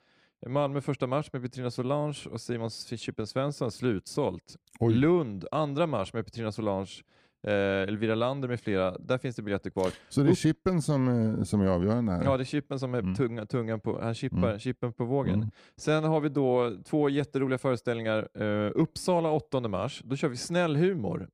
Malmö första mars med Petrina Solange och Simon &ampp. Svensson slutsålt. Oj. Lund andra mars med Petrina Solange Elvira Lander med flera, där finns det biljetter kvar. Så det är chippen som, som är avgörande här? Ja, det är chippen som är tungan tunga på här chippar, mm. chippen på vågen. Mm. Sen har vi då två jätteroliga föreställningar. Uppsala 8 mars, då kör vi snällhumor